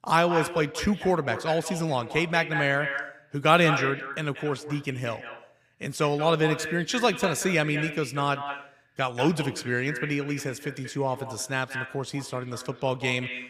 Iowa has played two quarterbacks all season long: Cade McNamara, who got injured, and of course Deacon Hill. And so a lot of inexperience, just like Tennessee. I mean, Nico's not got loads of experience, but he at least has 52 offensive snaps, and of course he's starting this football game